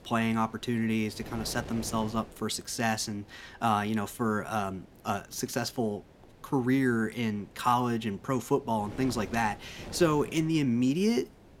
playing opportunities to kind of set themselves up for success and, uh, you know, for um, a successful career in college and pro football and things like that. So, in the immediate